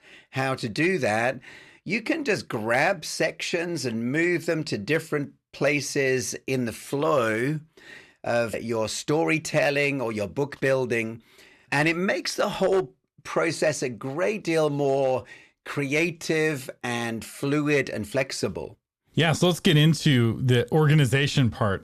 how to do that, you can just grab sections and move them to different places in the flow of your storytelling or your book building. And it makes the whole process a great deal more creative and fluid and flexible. Yeah, so let's get into the organization part